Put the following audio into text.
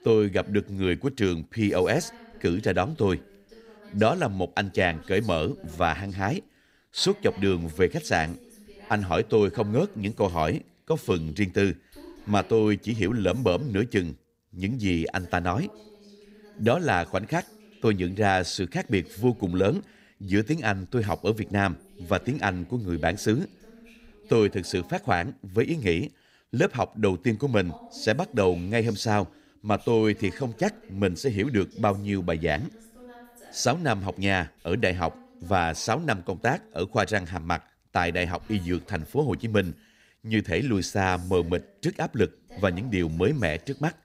tôi gặp được người của trường POS cử ra đón tôi. Đó là một anh chàng cởi mở và hăng hái. Suốt dọc đường về khách sạn, anh hỏi tôi không ngớt những câu hỏi có phần riêng tư mà tôi chỉ hiểu lẩm bẩm nửa chừng những gì anh ta nói. Đó là khoảnh khắc tôi nhận ra sự khác biệt vô cùng lớn giữa tiếng Anh tôi học ở Việt Nam và tiếng Anh của người bản xứ. Tôi thực sự phát hoảng với ý nghĩ lớp học đầu tiên của mình sẽ bắt đầu ngay hôm sau mà tôi thì không chắc mình sẽ hiểu được bao nhiêu bài giảng. Sáu năm học nhà ở đại học và 6 năm công tác ở khoa răng hàm mặt tại Đại học Y Dược thành phố Hồ Chí Minh, như thể lùi xa mờ mịt trước áp lực và những điều mới mẻ trước mắt.